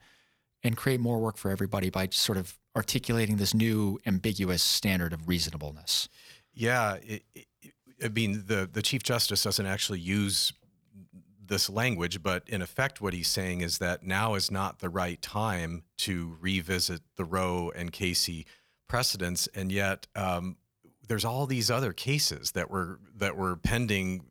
and create more work for everybody by just sort of articulating this new ambiguous standard of reasonableness. Yeah. It, it, it, I mean, the, the chief justice doesn't actually use this language, but in effect, what he's saying is that now is not the right time to revisit the Roe and Casey precedents. And yet, um, there's all these other cases that were that were pending